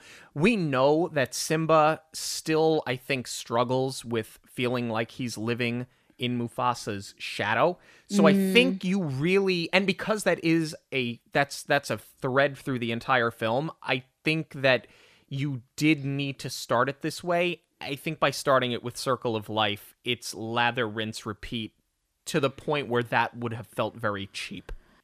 We know that Simba still I think struggles with feeling like he's living in Mufasa's shadow. So mm. I think you really and because that is a that's that's a thread through the entire film, I think that you did need to start it this way. I think by starting it with Circle of Life, it's lather, rinse, repeat to the point where that would have felt very cheap.